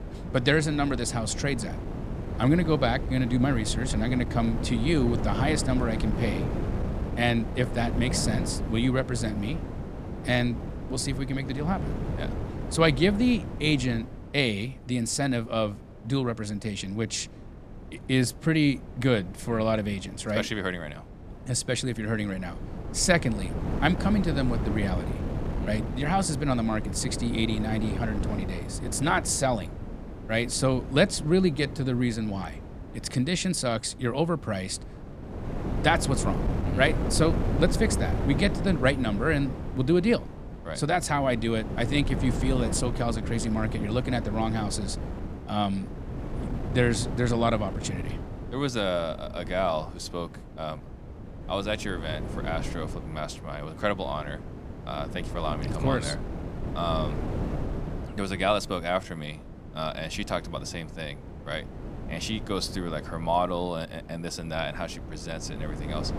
But there's a number this house trades at. I'm going to go back, I'm going to do my research, and I'm going to come to you with the highest number I can pay. And if that makes sense, will you represent me? And we'll see if we can make the deal happen. Yeah. So I give the agent A the incentive of dual representation, which is pretty good for a lot of agents, right? Especially if you're hurting right now. Especially if you're hurting right now. Secondly, i'm coming to them with the reality mm-hmm. right your house has been on the market 60 80 90 120 days it's yeah. not selling right so let's really get to the reason why it's condition sucks you're overpriced that's what's wrong mm-hmm. right so let's fix that we get to the right number and we'll do a deal right so that's how i do it i think if you feel that SoCal's a crazy market you're looking at the wrong houses um, there's there's a lot of opportunity there was a, a gal who spoke um, I was at your event for Astro Flipping Mastermind. It was an incredible honor. Uh, thank you for allowing me to of come course. on there. Um, there was a gal that spoke after me, uh, and she talked about the same thing, right? And she goes through like her model and, and this and that and how she presents it and everything else.